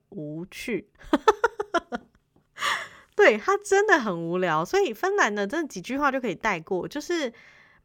无趣，对它真的很无聊。所以芬兰呢，这几句话就可以带过，就是